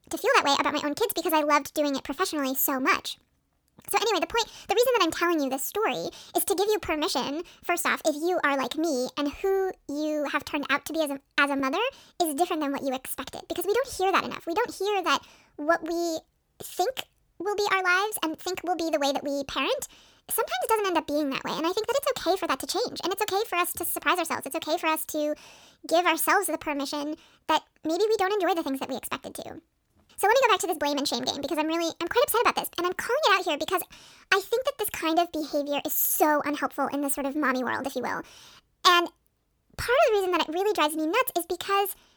to feel that way about my own kids because i loved doing it professionally so much so anyway the point the reason that i'm telling you this story is to give you permission first off if you are like me and who you have turned out to be as a as a mother is different than what you expected because we don't hear that enough. We don't hear that what we think will be our lives and think will be the way that we parent sometimes doesn't end up being that way. And I think that it's okay for that to change. And it's okay for us to surprise ourselves. It's okay for us to give ourselves the permission that maybe we don't enjoy the things that we expected to. So let me go back to this blame and shame game because I'm really, I'm quite upset about this. And I'm calling it out here because I think that this kind of behavior is so unhelpful in this sort of mommy world, if you will. And part of the reason that it really drives me nuts is because